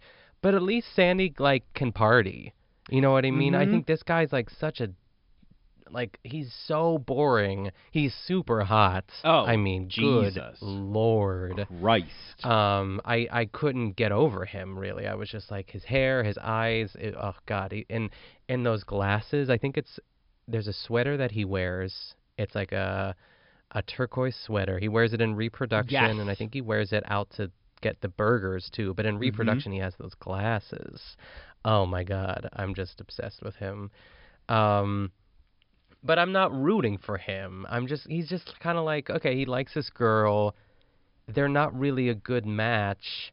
But at least Sandy like can party. You know what I mean? Mm-hmm. I think this guy's like such a. Like he's so boring. He's super hot. Oh, I mean, Jesus good Lord. Rice. Um, I, I couldn't get over him really. I was just like his hair, his eyes. It, oh God. And in, in those glasses, I think it's, there's a sweater that he wears. It's like a, a turquoise sweater. He wears it in reproduction. Yes. And I think he wears it out to get the burgers too. But in reproduction, mm-hmm. he has those glasses. Oh my God. I'm just obsessed with him. Um, but I'm not rooting for him. I'm just—he's just, just kind of like, okay, he likes this girl. They're not really a good match.